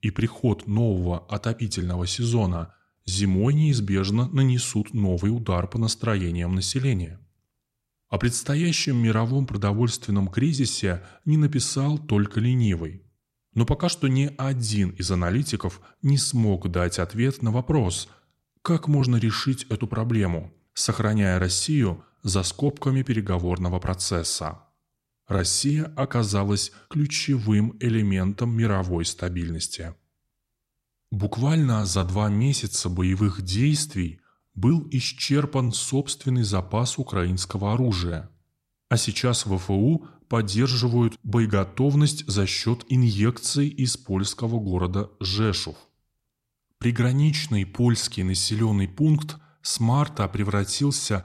и приход нового отопительного сезона зимой неизбежно нанесут новый удар по настроениям населения. О предстоящем мировом продовольственном кризисе не написал только ленивый. Но пока что ни один из аналитиков не смог дать ответ на вопрос, как можно решить эту проблему, сохраняя Россию за скобками переговорного процесса? Россия оказалась ключевым элементом мировой стабильности. Буквально за два месяца боевых действий был исчерпан собственный запас украинского оружия. А сейчас ВФУ поддерживают боеготовность за счет инъекций из польского города Жешув приграничный польский населенный пункт с марта превратился